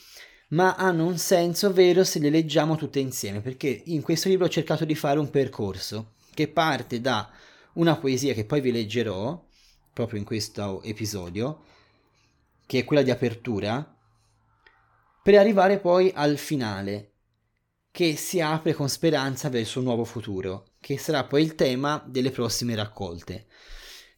ma hanno un senso vero se le leggiamo tutte insieme. Perché in questo libro ho cercato di fare un percorso che parte da una poesia che poi vi leggerò, proprio in questo episodio, che è quella di apertura, per arrivare poi al finale, che si apre con speranza verso un nuovo futuro, che sarà poi il tema delle prossime raccolte.